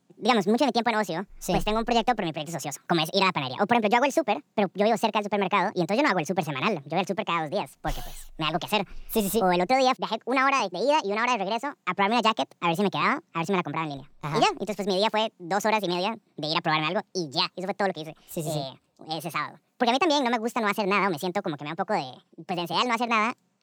Digamos, mucho de mi tiempo en ocio, sí. pues tengo un proyecto, pero mi proyecto es ocioso. Como es ir a la panadería. O por ejemplo, yo hago el súper, pero yo vivo cerca del supermercado. Y entonces yo no hago el súper semanal. Yo voy al súper cada dos días, porque pues me da algo que hacer. Sí, sí, sí. O el otro día viajé una hora de, de ida y una hora de regreso a probarme una jacket, a ver si me quedaba, a ver si me la compraba en línea. Ajá. Y ya, entonces pues mi día fue dos horas y media de ir a probarme algo y ya, eso fue todo lo que hice sí, sí, eh, sí. ese sábado. Porque a mí también no me gusta no hacer nada o me siento como que me da un poco de, pues de ansiedad al no hacer nada,